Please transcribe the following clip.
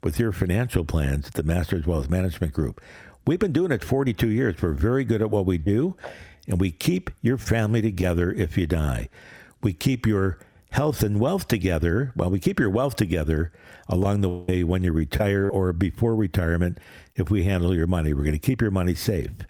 with your financial plans at the masters wealth management group. We've been doing it forty-two years. We're very good at what we do, and we keep your family together if you die. We keep your health and wealth together. Well, we keep your wealth together along the way when you retire or before retirement, if we handle your money. We're going to keep your money safe.